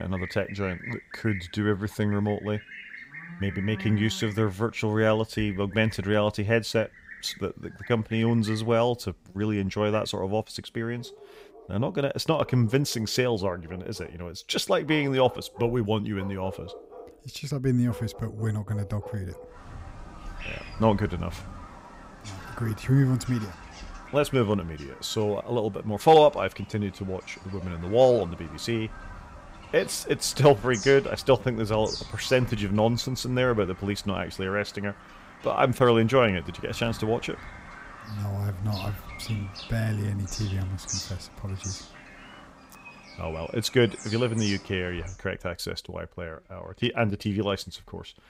another tech giant that could do everything remotely. Maybe making use of their virtual reality, augmented reality headsets that the, the company owns as well to really enjoy that sort of office experience. They're not gonna it's not a convincing sales argument, is it? You know, it's just like being in the office, but we want you in the office. It's just like being in the office, but we're not going to dog read it. Yeah, not good enough. No, agreed. Should we move on to media. Let's move on to media. So a little bit more follow up. I've continued to watch the Women in the Wall on the BBC. It's it's still very good. I still think there's a percentage of nonsense in there about the police not actually arresting her, but I'm thoroughly enjoying it. Did you get a chance to watch it? No, I've not. I've seen barely any TV. I must confess. Apologies. Oh well, it's good if you live in the UK or you have correct access to iPlayer or t- and a TV license, of course.